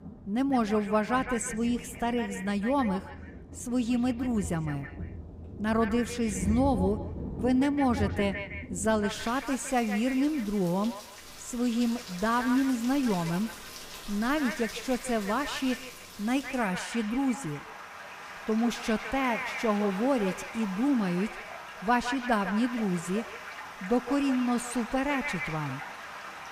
не може вважати своїх старих знайомих своїми друзями. Народившись знову, ви не можете залишатися вірним другом своїм давнім знайомим. Навіть якщо це ваші найкращі друзі, тому що те, що говорять і думають ваші давні друзі, докорінно суперечить вам,